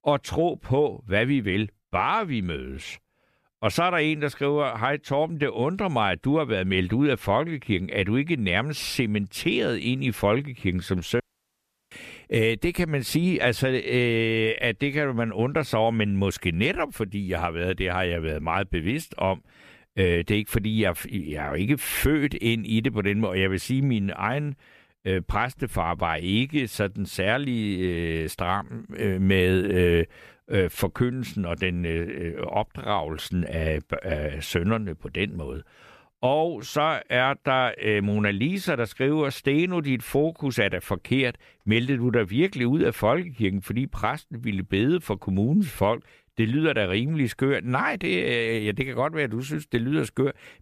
og tro på, hvad vi vil, bare vi mødes. Og så er der en, der skriver, Hej Torben, det undrer mig, at du har været meldt ud af folkekirken. Er du ikke nærmest cementeret ind i folkekirken som søn Øh, det kan man sige, altså, øh, at det kan man undre sig over, men måske netop fordi jeg har været, det har jeg været meget bevidst om. Det er ikke fordi, jeg, jeg er jo ikke født ind i det på den måde. Jeg vil sige, at min egen præstefar var ikke så den særlige stram med forkyndelsen og den opdragelsen af sønderne på den måde. Og så er der Mona Lisa, der skriver, at Steno, dit fokus er da forkert. Meldte du dig virkelig ud af folkekirken, fordi præsten ville bede for kommunens folk, det lyder da rimelig skørt. Nej, det, ja, det, kan godt være, at du synes, det lyder skørt.